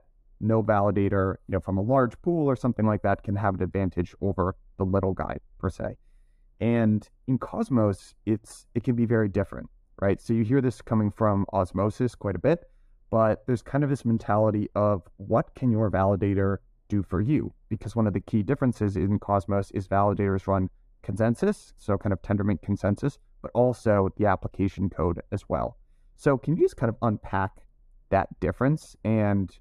no validator, you know, from a large pool or something like that, can have an advantage over the little guy per se and in cosmos it's it can be very different right so you hear this coming from osmosis quite a bit but there's kind of this mentality of what can your validator do for you because one of the key differences in cosmos is validators run consensus so kind of tendermint consensus but also the application code as well so can you just kind of unpack that difference and